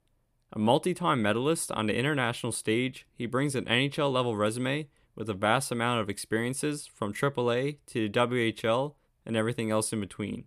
A multi-time medalist on the international stage, he brings an NHL level resume with a vast amount of experiences from AAA to the WHL and everything else in between.